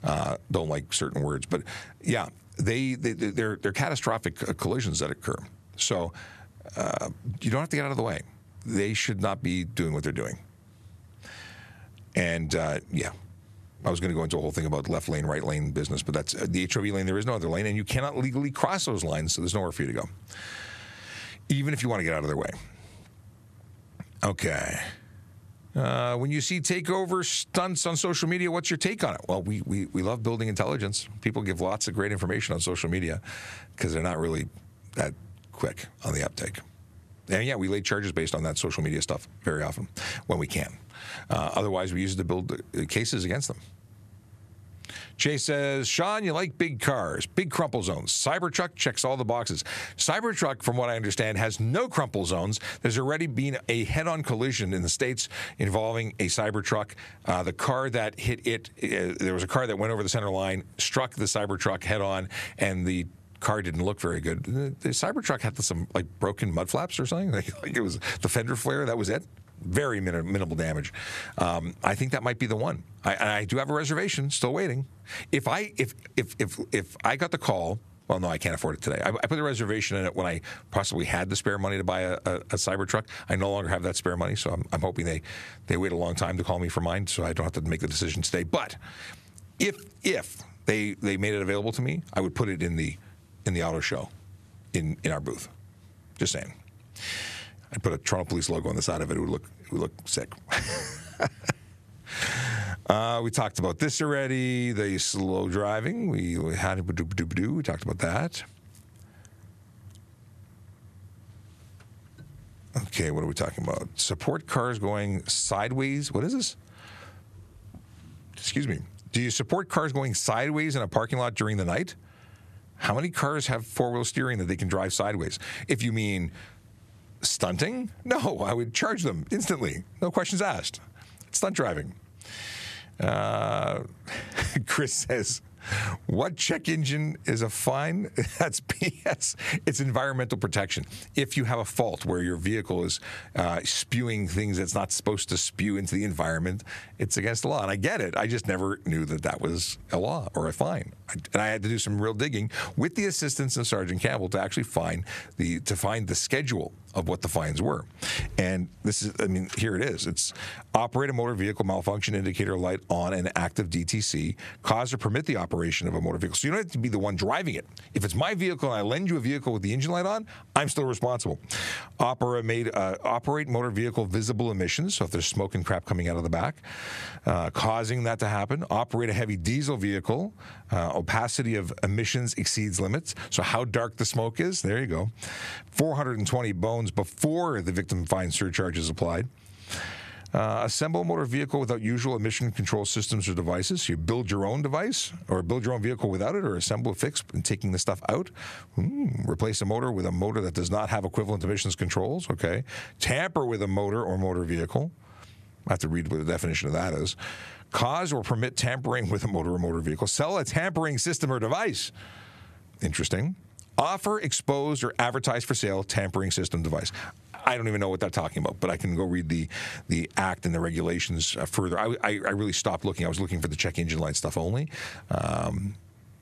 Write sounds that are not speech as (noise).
uh, don't like certain words. But, yeah, they, they, they're, they're catastrophic collisions that occur. So uh, you don't have to get out of the way. They should not be doing what they're doing. And uh, yeah, I was going to go into a whole thing about left lane, right lane business, but that's the HOV lane. There is no other lane, and you cannot legally cross those lines, so there's nowhere for you to go, even if you want to get out of their way. Okay. Uh, when you see takeover stunts on social media, what's your take on it? Well, we, we, we love building intelligence. People give lots of great information on social media because they're not really that quick on the uptake. And yeah, we lay charges based on that social media stuff very often when we can. Uh, otherwise, we use it to build uh, cases against them. Jay says, "Sean, you like big cars, big crumple zones. Cybertruck checks all the boxes. Cybertruck, from what I understand, has no crumple zones. There's already been a head-on collision in the states involving a Cybertruck. Uh, the car that hit it, uh, there was a car that went over the center line, struck the Cybertruck head-on, and the car didn't look very good. The, the Cybertruck had some like broken mud flaps or something. Like, it was the fender flare. That was it. Very min- minimal damage." Um, I think that might be the one. I, and I do have a reservation still waiting. If I if, if if, if, I got the call, well no, I can't afford it today. I, I put the reservation in it when I possibly had the spare money to buy a, a, a cyber truck. I no longer have that spare money, so I'm, I'm hoping they they wait a long time to call me for mine so I don't have to make the decision today. but if if they they made it available to me, I would put it in the in the auto show in, in our booth. Just saying I put a Toronto Police logo on the side of it it would look it would look sick. (laughs) Uh, we talked about this already, the slow driving. We had doo. We talked about that. Okay, what are we talking about? Support cars going sideways. What is this? Excuse me. Do you support cars going sideways in a parking lot during the night? How many cars have four-wheel steering that they can drive sideways? If you mean stunting? No, I would charge them instantly. No questions asked. It's not driving. Uh, Chris says, "What check engine is a fine?" That's P.S. It's environmental protection. If you have a fault where your vehicle is uh, spewing things that's not supposed to spew into the environment, it's against the law. And I get it. I just never knew that that was a law or a fine, and I had to do some real digging with the assistance of Sergeant Campbell to actually find the to find the schedule of what the fines were. And this is, I mean, here it is. It's Operate a motor vehicle malfunction indicator light on an active DTC. Cause or permit the operation of a motor vehicle. So you don't have to be the one driving it. If it's my vehicle and I lend you a vehicle with the engine light on, I'm still responsible. Opera made, uh, operate motor vehicle visible emissions. So if there's smoke and crap coming out of the back, uh, causing that to happen. Operate a heavy diesel vehicle. Uh, opacity of emissions exceeds limits. So how dark the smoke is. There you go. 420 bones before the victim finds surcharge is applied. Uh, assemble a motor vehicle without usual emission control systems or devices. You build your own device or build your own vehicle without it, or assemble a fix and taking the stuff out. Mm, replace a motor with a motor that does not have equivalent emissions controls. Okay. Tamper with a motor or motor vehicle. I have to read what the definition of that is. Cause or permit tampering with a motor or motor vehicle. Sell a tampering system or device. Interesting. Offer, expose, or advertise for sale tampering system device. I don't even know what they're talking about, but I can go read the. The act and the regulations further. I, I I really stopped looking. I was looking for the check engine light stuff only. Um,